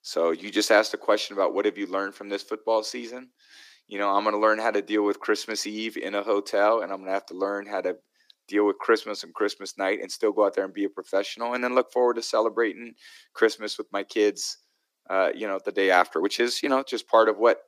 So, you just asked a question about what have you learned from this football season? You know, I'm going to learn how to deal with Christmas Eve in a hotel, and I'm going to have to learn how to deal with Christmas and Christmas night and still go out there and be a professional and then look forward to celebrating Christmas with my kids, uh, you know, the day after, which is, you know, just part of what.